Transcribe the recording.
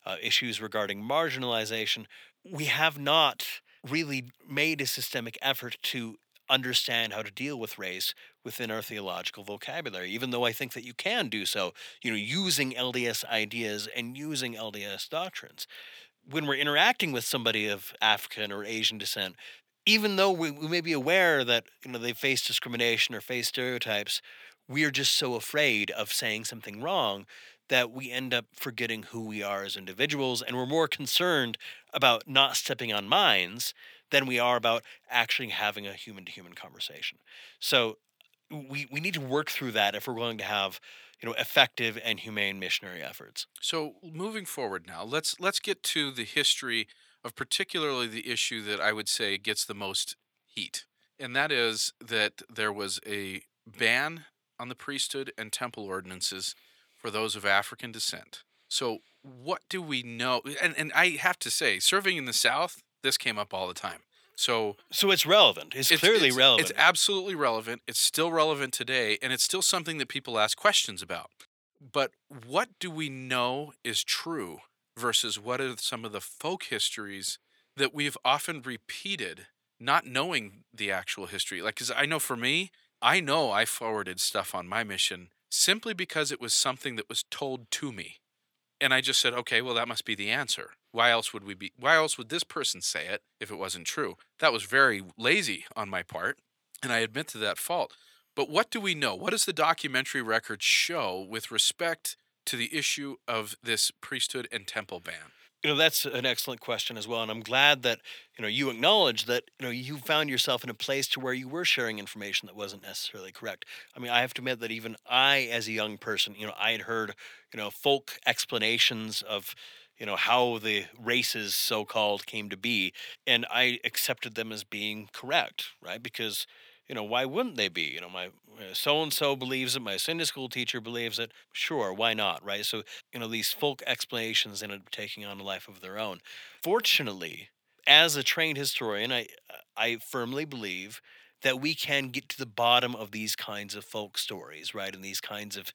uh, issues regarding marginalization, we have not really made a systemic effort to understand how to deal with race within our theological vocabulary even though i think that you can do so you know using lds ideas and using lds doctrines when we're interacting with somebody of african or asian descent even though we, we may be aware that you know they face discrimination or face stereotypes we are just so afraid of saying something wrong that we end up forgetting who we are as individuals and we're more concerned about not stepping on minds than we are about actually having a human-to-human conversation, so we, we need to work through that if we're willing to have, you know, effective and humane missionary efforts. So moving forward now, let's let's get to the history of particularly the issue that I would say gets the most heat, and that is that there was a ban on the priesthood and temple ordinances for those of African descent. So what do we know? and, and I have to say, serving in the South. This came up all the time. So, so it's relevant. It's, it's clearly it's, relevant. It's absolutely relevant. It's still relevant today. And it's still something that people ask questions about. But what do we know is true versus what are some of the folk histories that we've often repeated, not knowing the actual history? Like because I know for me, I know I forwarded stuff on my mission simply because it was something that was told to me. And I just said, okay, well, that must be the answer. Why else would we be Why else would this person say it if it wasn't true? That was very lazy on my part, and I admit to that fault. But what do we know? What does the documentary record show with respect to the issue of this priesthood and temple ban? You know, that's an excellent question as well and I'm glad that you know you acknowledge that you know you found yourself in a place to where you were sharing information that wasn't necessarily correct. I mean I have to admit that even I as a young person, you know, I had heard, you know, folk explanations of, you know, how the races so-called came to be and I accepted them as being correct, right? Because you know, why wouldn't they be? You know my uh, so-and so believes it, my Sunday school teacher believes it. Sure, why not? right? So you know, these folk explanations end up taking on a life of their own. Fortunately, as a trained historian, i I firmly believe that we can get to the bottom of these kinds of folk stories, right? And these kinds of